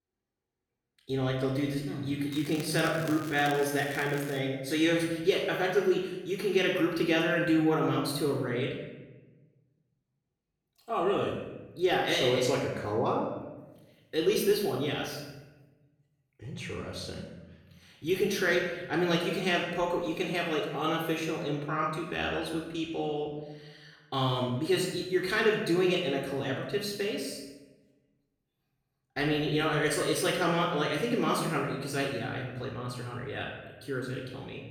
You know, like they'll do. This, hmm. You you can set up group battles that kind of thing. So you yeah, effectively you can get a group together and do what amounts to a raid oh really yeah so it, it's it, like a co-op at least this one yes interesting you can trade i mean like you can have poco poker- you can have like unofficial impromptu battles with people um because y- you're kind of doing it in a collaborative space i mean you know it's like it's like how much mon- like i think in monster hunter because i yeah i haven't played monster hunter yet kira's gonna kill me